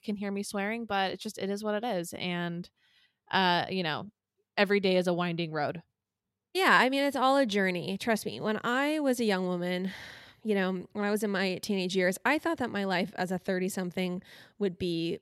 can hear me swearing, but it's just it is what it is. And uh, you know, every day is a winding road. Yeah, I mean, it's all a journey. Trust me. When I was a young woman, you know, when I was in my teenage years, I thought that my life as a thirty-something would be